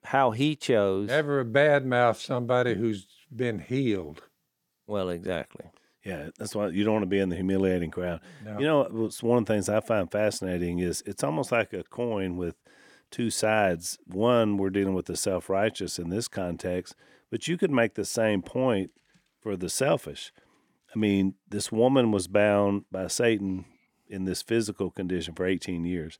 how he chose ever a bad mouth somebody who's been healed well, exactly. Yeah, that's why you don't want to be in the humiliating crowd. No. You know, it's one of the things I find fascinating is it's almost like a coin with two sides. One we're dealing with the self-righteous in this context, but you could make the same point for the selfish. I mean, this woman was bound by Satan in this physical condition for 18 years.